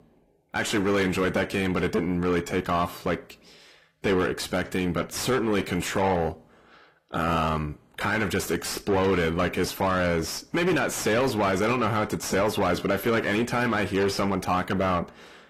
actually really enjoyed that game, but it didn't really take off like they were expecting, but Certainly Control um kind of just exploded like as far as maybe not sales-wise, I don't know how it did sales-wise, but I feel like anytime I hear someone talk about